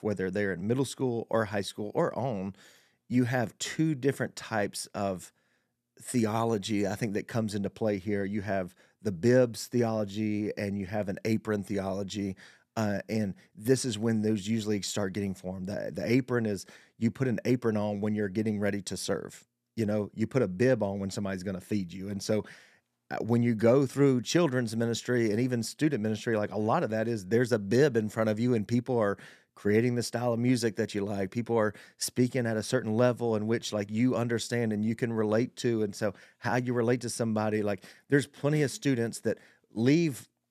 whether they're in middle school or high school or own, you have two different types of. Theology, I think, that comes into play here. You have the bibs theology, and you have an apron theology, uh, and this is when those usually start getting formed. The the apron is you put an apron on when you're getting ready to serve. You know, you put a bib on when somebody's going to feed you. And so, when you go through children's ministry and even student ministry, like a lot of that is there's a bib in front of you, and people are. Creating the style of music that you like. People are speaking at a certain level in which like you understand and you can relate to. And so how you relate to somebody, like there's plenty of students that leave